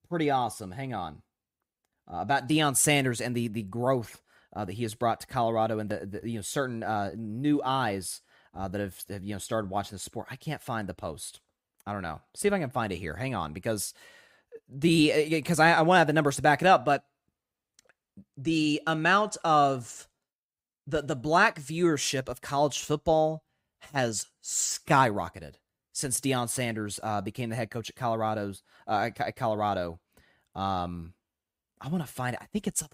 pretty awesome. Hang on uh, about Dion Sanders and the the growth. Uh, that he has brought to Colorado and the, the you know, certain uh, new eyes uh, that have, have, you know, started watching the sport. I can't find the post. I don't know. See if I can find it here. Hang on. Because the, because I, I want to have the numbers to back it up, but the amount of the, the black viewership of college football has skyrocketed since Deon Sanders uh, became the head coach at Colorado's uh, at, at Colorado, um, I want to find it. I think it's up